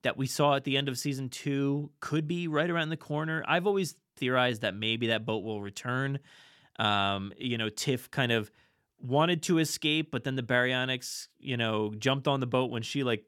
that we saw at the end of season two could be right around the corner. I've always theorized that maybe that boat will return. Um, you know, Tiff kind of. Wanted to escape, but then the baryonyx, you know, jumped on the boat when she like